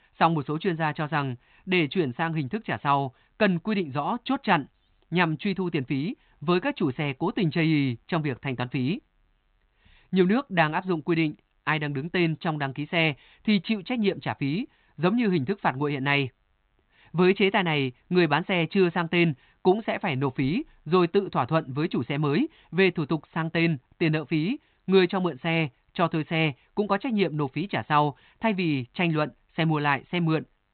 Song một số chuyên gia cho rằng để chuyển sang hình thức trả sau cần quy định rõ chốt chặn nhằm truy thu tiền phí với các chủ xe cố tình chầyì trong việc thanh toán phí. Nhiều nước đang áp dụng quy định ai đang đứng tên trong đăng ký xe thì chịu trách nhiệm trả phí giống như hình thức phạt nguội hiện nay. Với chế tài này, người bán xe chưa sang tên cũng sẽ phải nộp phí rồi tự thỏa thuận với chủ xe mới về thủ tục sang tên, tiền nợ phí, người cho mượn xe, cho thuê xe cũng có trách nhiệm nộp phí trả sau, thay vì tranh luận xe mua lại, xe mượn